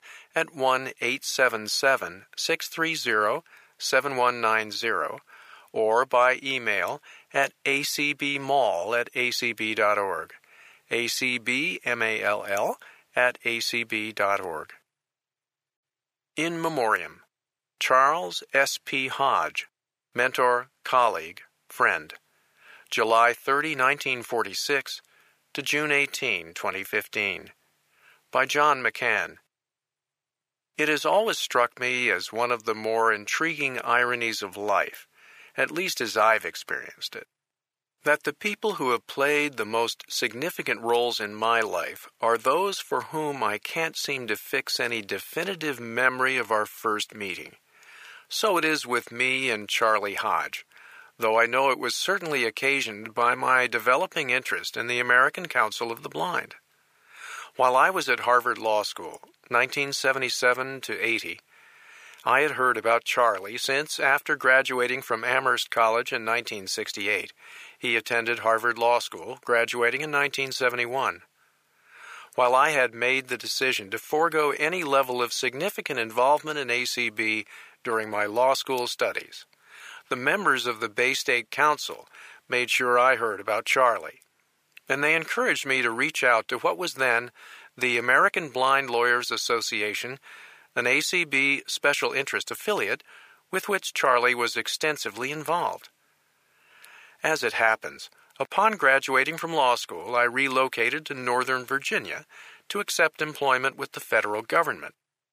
at 1-877-630-7190 or by email at acbmall at acb.org. ACBMALL at acb.org. In Memoriam, Charles S. P. Hodge, Mentor, Colleague, Friend, July 30, 1946 to June 18, 2015, by John McCann. It has always struck me as one of the more intriguing ironies of life, at least as I've experienced it that the people who have played the most significant roles in my life are those for whom I can't seem to fix any definitive memory of our first meeting so it is with me and charlie hodge though i know it was certainly occasioned by my developing interest in the american council of the blind while i was at harvard law school 1977 to 80 i had heard about charlie since after graduating from amherst college in 1968 he attended Harvard Law School, graduating in 1971. While I had made the decision to forego any level of significant involvement in ACB during my law school studies, the members of the Bay State Council made sure I heard about Charlie, and they encouraged me to reach out to what was then the American Blind Lawyers Association, an ACB special interest affiliate with which Charlie was extensively involved. As it happens, upon graduating from law school, I relocated to Northern Virginia to accept employment with the federal government.